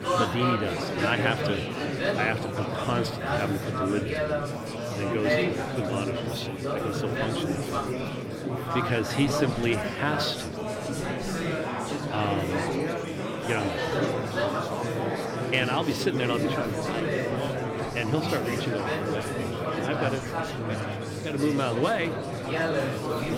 But Deanie does. And I have to, I have to, I'm constantly having to put the lid down and it goes to the two monitors and I can still function that way because he simply has to um, get on that computer. And I'll be sitting there and I'll be trying to type and he'll start reaching over for that keyboard and i've got to i've got i got to move him out of the way